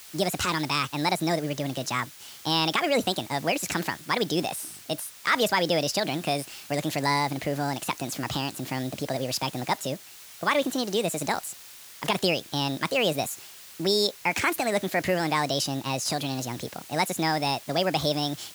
give us a pat on the back and let us know that we were doing a good job. And it got me really thinking of where does this come from? Why do we do this? It's Obvious why we do it as children because we're looking for love and approval and acceptance from our parents and from the people that we respect and look up to. But why do we continue to do this as adults? I've got a theory, and my theory is this we are constantly looking for approval and validation as children and as young people. It lets us know that the way we're behaving